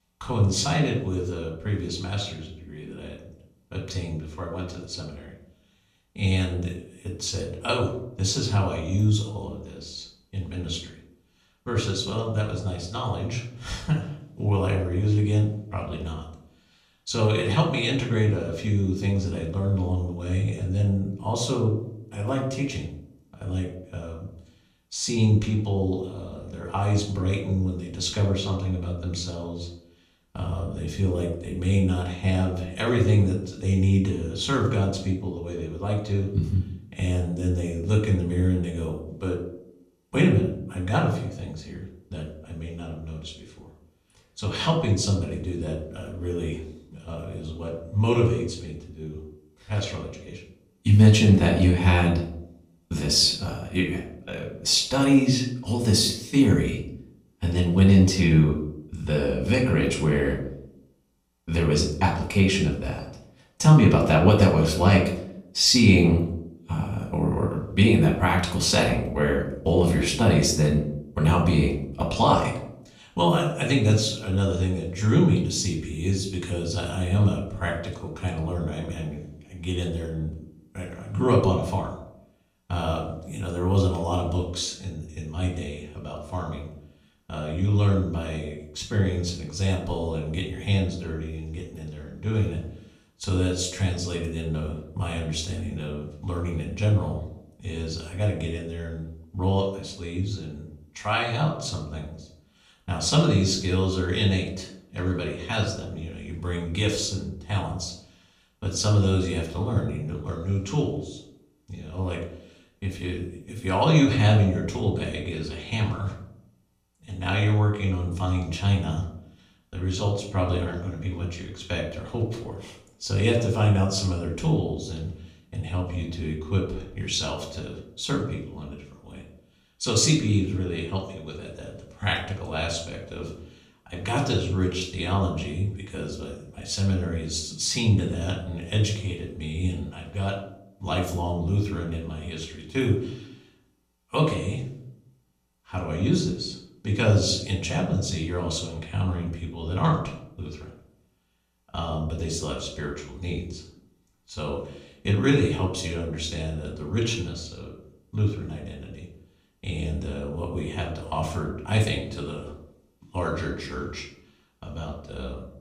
coincided with a previous master's degree that I had obtained before I went to the seminary. And it said, oh, this is how I use all of this in ministry versus, well, that was nice knowledge. Will I ever use it again? Probably not. So it helped me integrate a few things that I'd learned along the way, and then also I like teaching. I like um, seeing people uh, their eyes brighten when they discover something about themselves. Uh, they feel like they may not have everything that they need to serve God's people the way they would like to, mm-hmm. and then they look in the mirror and they go, "But wait a minute! I've got a few things here that I may not have noticed before." So helping somebody do that uh, really. Is what motivates me to do pastoral education. You mentioned that you had this, uh, you had uh, studies, all this theory, and then went into the vicarage where there was application of that. Tell me about that, what that was like seeing uh, or, or being in that practical setting where all of your studies then were now being applied. Well, I think that's another thing that drew me to CP is because I am a practical kind of learner. I mean, I get in there and I grew up on a farm. Uh, you know, there wasn't a lot of books in, in my day about farming. Uh, you learn by experience and example and getting your hands dirty and getting in there and doing it. So that's translated into my understanding of learning in general is I got to get in there and roll up my sleeves and try out some things. Now some of these skills are innate. Everybody has them, you know, you bring gifts and talents. But some of those you have to learn, you learn new tools. You know, like if you if you, all you have in your tool bag is a hammer and now you're working on fine china, the results probably aren't going to be what you expect or hope for. So you have to find out some other tools and and help you to equip yourself to serve people in a different way. So, CPE really helped me with that, that, the practical aspect of I've got this rich theology because my, my seminary has seen to that and educated me, and I've got lifelong Lutheran in my history too. Okay, how do I use this? Because in chaplaincy, you're also encountering people that aren't Lutheran, um, but they still have spiritual needs. So, it really helps you understand the, the richness of Lutheran identity and uh, what we have to offer, i think, to the larger church about uh,